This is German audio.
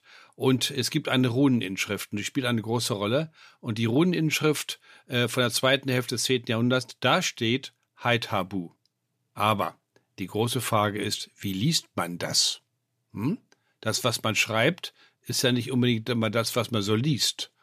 Und es gibt eine Runeninschrift. Und die spielt eine große Rolle. Und die Runeninschrift äh, von der zweiten Hälfte des 10. Jahrhunderts, da steht Heidhabu. Aber die große Frage ist, wie liest man das? Hm? Das, was man schreibt, ist ja nicht unbedingt immer das, was man so liest.